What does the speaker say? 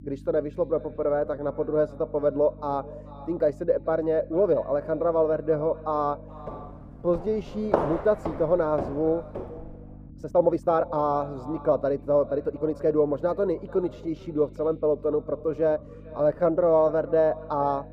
když to nevyšlo pro poprvé, tak na podruhé se to povedlo a tým, kaj se ulovil Alejandra Valverdeho a pozdější mutací toho názvu se stal Movistar a vznikla tady to, tady to ikonické duo, možná to neikoničnější duo v celém pelotonu, protože Alejandro Valverde a